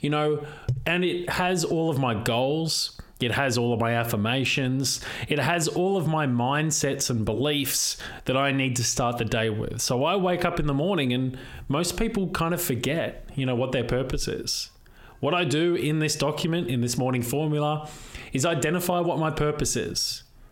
you know, and it has all of my goals it has all of my affirmations it has all of my mindsets and beliefs that i need to start the day with so i wake up in the morning and most people kind of forget you know what their purpose is what i do in this document in this morning formula is identify what my purpose is